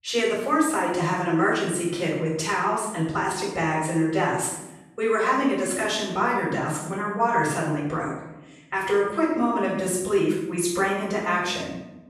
She had the foresight to have an emergency kit with towels and plastic bags in her desk. We were having a discussion by her desk when her water suddenly broke. After a quick moment of disbelief, we sprang into action.